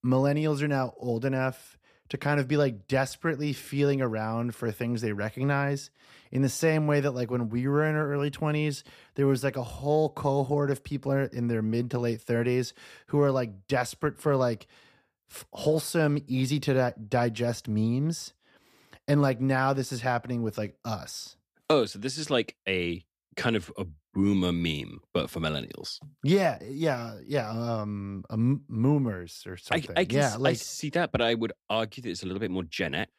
Millennials are now old enough to kind of be like desperately feeling around for things they recognize in the same way that, like, when we were in our early 20s, there was like a whole cohort of people in their mid to late 30s who are like desperate for like f- wholesome, easy to di- digest memes. And like, now this is happening with like us. Oh, so this is like a kind of a boomer meme but for millennials yeah yeah yeah um, um moomers or something I, I yeah s- like, i see that but i would argue that it's a little bit more gen x